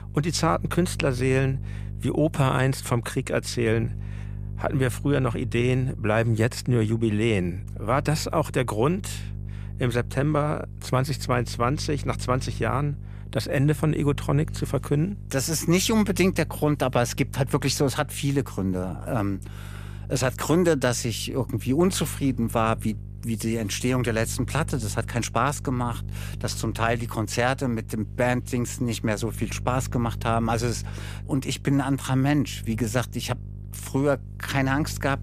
Und die zarten Künstlerseelen, wie Opa einst vom Krieg erzählen, hatten wir früher noch Ideen, bleiben jetzt nur Jubiläen. War das auch der Grund im September 2022, nach 20 Jahren, das Ende von Egotronic zu verkünden? Das ist nicht unbedingt der Grund, aber es gibt halt wirklich so, es hat viele Gründe. Ähm, es hat Gründe, dass ich irgendwie unzufrieden war wie, wie die Entstehung der letzten Platte. Das hat keinen Spaß gemacht, dass zum Teil die Konzerte mit dem Band nicht mehr so viel Spaß gemacht haben. Also es, und ich bin ein anderer Mensch. Wie gesagt, ich habe, früher keine Angst